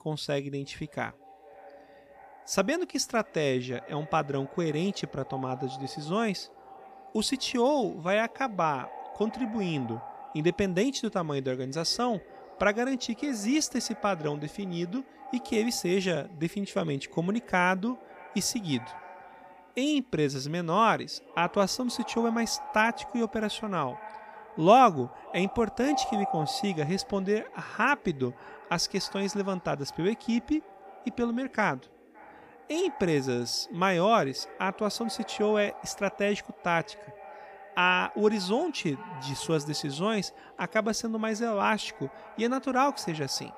consegue identificar. Sabendo que estratégia é um padrão coerente para a tomada de decisões, o CTO vai acabar contribuindo, independente do tamanho da organização. Para garantir que exista esse padrão definido e que ele seja definitivamente comunicado e seguido. Em empresas menores, a atuação do CTO é mais tático e operacional. Logo, é importante que ele consiga responder rápido as questões levantadas pela equipe e pelo mercado. Em empresas maiores, a atuação do CTO é estratégico-tática. O horizonte de suas decisões acaba sendo mais elástico, e é natural que seja assim.